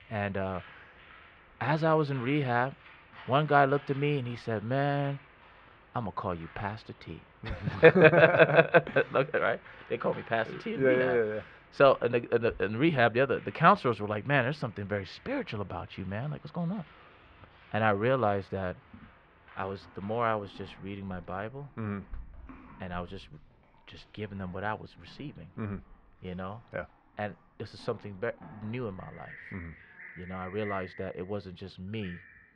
And uh, as I was in rehab, one guy looked at me and he said, Man, I'm gonna call you Pastor T. Look at right? They call me Pastor T in yeah, rehab. Yeah, yeah, yeah. So in, the, in, the, in the rehab, the, other, the counselors were like, "Man, there's something very spiritual about you, man. Like, what's going on?" And I realized that I was the more I was just reading my Bible, mm-hmm. and I was just just giving them what I was receiving, mm-hmm. you know. Yeah. And this is something be- new in my life, mm-hmm. you know. I realized that it wasn't just me;